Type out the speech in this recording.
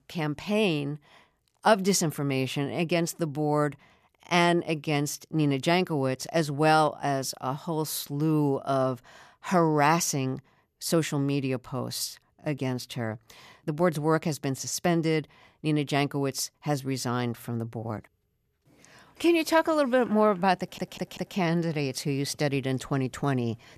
campaign of disinformation against the board. And against Nina Jankowicz, as well as a whole slew of harassing social media posts against her. The board's work has been suspended. Nina Jankowicz has resigned from the board. Can you talk a little bit more about the candidates who you studied in 2020,